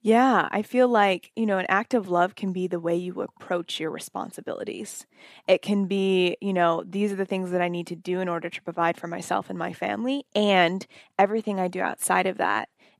yeah i feel like you know an act of love can be the way you approach your responsibilities it can be you know these are the things that i need to do in order to provide for myself and my family and everything i do outside of that